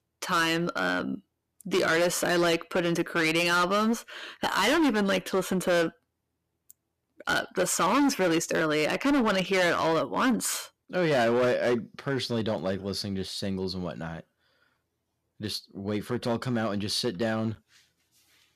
time um the artists i like put into creating albums that i don't even like to listen to uh, the songs released early i kind of want to hear it all at once oh yeah well I, I personally don't like listening to singles and whatnot just wait for it to all come out and just sit down